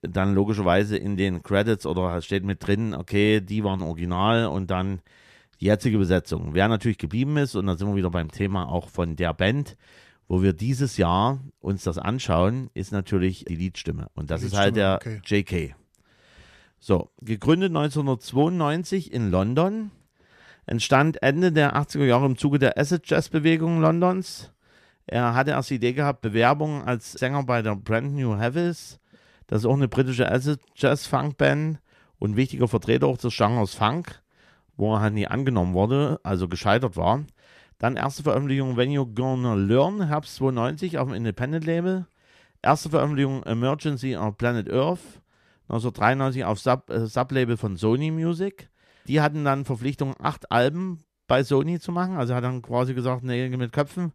dann logischerweise in den Credits oder es steht mit drin. Okay, die waren Original und dann die jetzige Besetzung, wer natürlich geblieben ist und da sind wir wieder beim Thema auch von der Band. Wo wir dieses Jahr uns das anschauen, ist natürlich die Liedstimme und das Liedstimme, ist halt der okay. J.K. So gegründet 1992 in London entstand Ende der 80er Jahre im Zuge der Acid Jazz Bewegung Londons. Er hatte auch die Idee gehabt Bewerbung als Sänger bei der Brand New Heavies, das ist auch eine britische Acid Jazz Funk Band und wichtiger Vertreter auch des Genres Funk, wo er halt nie angenommen wurde, also gescheitert war. Dann erste Veröffentlichung When You Gonna Learn, Herbst 92 auf dem Independent Label. Erste Veröffentlichung Emergency on Planet Earth, 1993 auf Sub äh, Label von Sony Music. Die hatten dann Verpflichtung, acht Alben bei Sony zu machen. Also hat dann quasi gesagt, Nägel mit Köpfen,